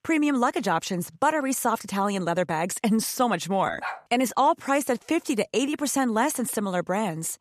premium luggage options buttery soft italian leather bags and so much more and is all priced at 50 to 80 percent less than similar brands